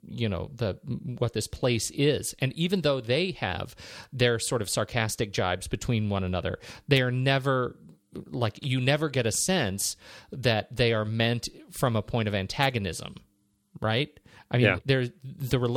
you know the what this place is and even though they have their sort of sarcastic jibes between one another they are never like you never get a sense that they are meant from a point of antagonism right i mean yeah. there's the